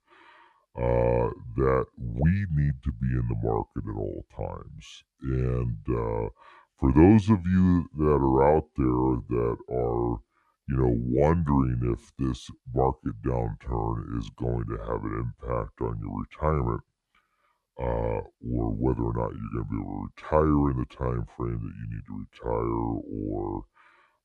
Uh, that we need to be in the market at all times and uh, for those of you that are out there that are you know wondering if this market downturn is going to have an impact on your retirement uh, or whether or not you're going to be able to retire in the timeframe that you need to retire or